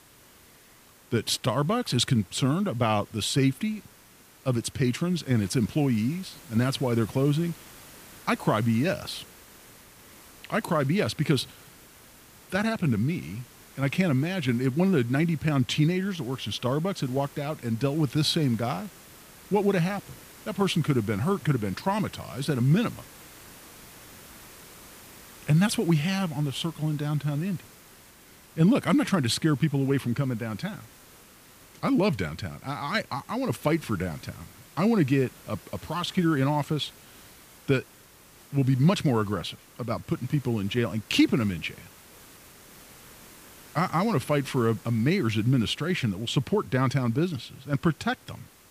that Starbucks is concerned about the safety of its patrons and its employees, and that's why they're closing. I cry BS. I cry BS because that happened to me, and I can't imagine if one of the ninety-pound teenagers that works in Starbucks had walked out and dealt with this same guy, what would have happened? That person could have been hurt, could have been traumatized at a minimum, and that's what we have on the circle in downtown Indy. And look, I'm not trying to scare people away from coming downtown. I love downtown. I I, I want to fight for downtown. I want to get a, a prosecutor in office. Will be much more aggressive about putting people in jail and keeping them in jail. I, I want to fight for a, a mayor's administration that will support downtown businesses and protect them,